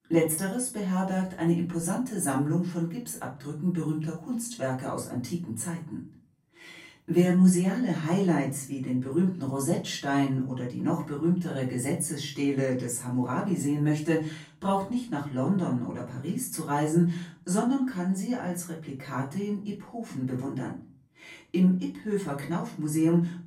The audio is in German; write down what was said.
Letzteres beherbergt eine imposante Sammlung von Gipsabdrücken berühmter Kunstwerke aus antiken Zeiten. Wer museale Highlights wie den berühmten Rosettstein oder die noch berühmtere Gesetzesstele des Hammurabi sehen möchte, braucht nicht nach London oder Paris zu reisen, sondern kann sie als Replikate in Iphofen bewundern. Im knauf Knaufmuseum